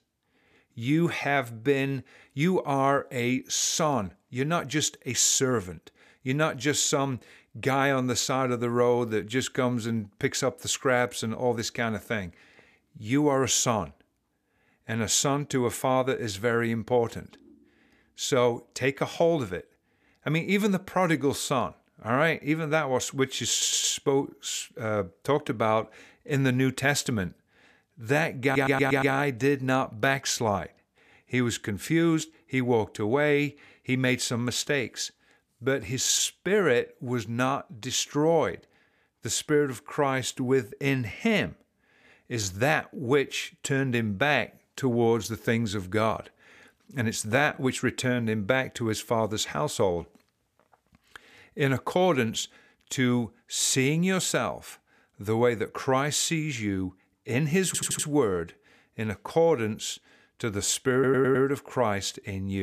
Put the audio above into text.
you have been you are a son. you're not just a servant. you're not just some guy on the side of the road that just comes and picks up the scraps and all this kind of thing. you are a son and a son to a father is very important. so take a hold of it. I mean even the prodigal son all right even that was which is spoke uh, talked about, in the New Testament, that guy did not backslide. He was confused, he walked away, he made some mistakes, but his spirit was not destroyed. The spirit of Christ within him is that which turned him back towards the things of God, and it's that which returned him back to his father's household. In accordance to seeing yourself, the way that Christ sees you in His Word in accordance to the Spirit of Christ in